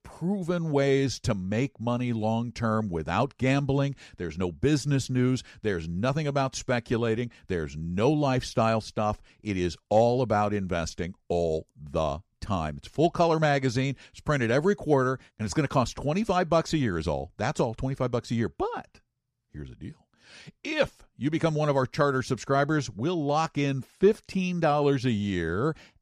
proven ways to make money long term without gambling. There's no business news, there's nothing about speculating, there's no lifestyle stuff. It is all about investing all the time it's a full color magazine it's printed every quarter and it's going to cost 25 bucks a year is all that's all 25 bucks a year but here's a deal if you become one of our charter subscribers we'll lock in 15 dollars a year